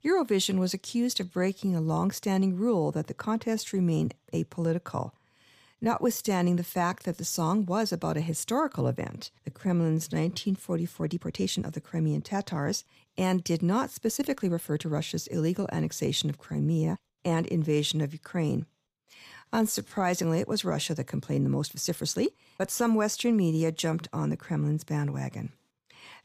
Eurovision was accused of breaking a long standing rule that the contest remain apolitical, notwithstanding the fact that the song was about a historical event, the Kremlin's 1944 deportation of the Crimean Tatars, and did not specifically refer to Russia's illegal annexation of Crimea and invasion of Ukraine. Unsurprisingly, it was Russia that complained the most vociferously, but some Western media jumped on the Kremlin's bandwagon.